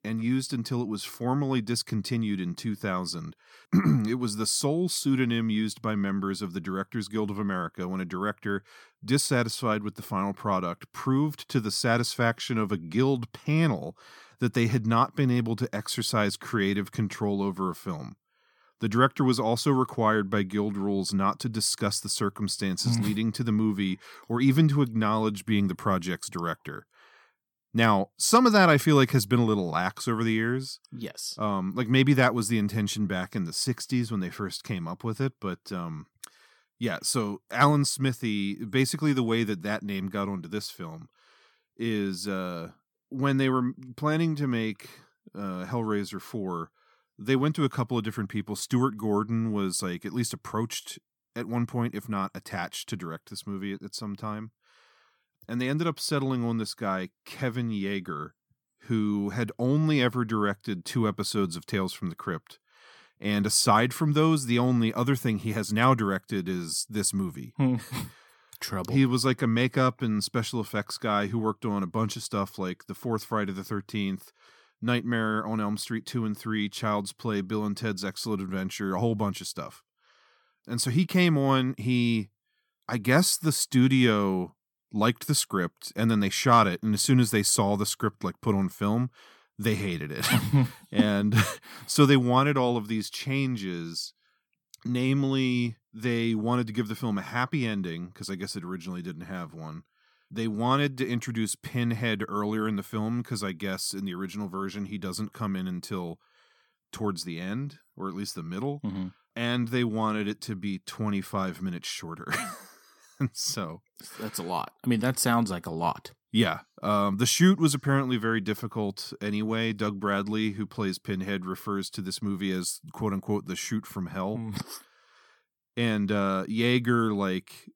and used until it was formally discontinued in 2000. it was the sole pseudonym used by members of the Directors Guild of America when a director, dissatisfied with the final product, proved to the satisfaction of a guild panel that they had not been able to exercise creative control over a film. The director was also required by guild rules not to discuss the circumstances mm. leading to the movie or even to acknowledge being the project's director. Now, some of that I feel like has been a little lax over the years. Yes. Um, like maybe that was the intention back in the 60s when they first came up with it. But um, yeah, so Alan Smithy, basically the way that that name got onto this film is uh, when they were planning to make uh, Hellraiser 4. They went to a couple of different people. Stuart Gordon was like at least approached at one point, if not attached to direct this movie at some time. And they ended up settling on this guy, Kevin Yeager, who had only ever directed two episodes of Tales from the Crypt. And aside from those, the only other thing he has now directed is this movie. Hmm. Trouble. He was like a makeup and special effects guy who worked on a bunch of stuff like the fourth Friday the 13th. Nightmare on Elm Street 2 and 3, Child's Play, Bill and Ted's Excellent Adventure, a whole bunch of stuff. And so he came on, he, I guess the studio liked the script and then they shot it. And as soon as they saw the script like put on film, they hated it. and so they wanted all of these changes. Namely, they wanted to give the film a happy ending because I guess it originally didn't have one. They wanted to introduce Pinhead earlier in the film because I guess in the original version, he doesn't come in until towards the end or at least the middle. Mm-hmm. And they wanted it to be 25 minutes shorter. so that's a lot. I mean, that sounds like a lot. Yeah. Um, the shoot was apparently very difficult anyway. Doug Bradley, who plays Pinhead, refers to this movie as quote unquote the shoot from hell. Mm. And uh, Jaeger, like.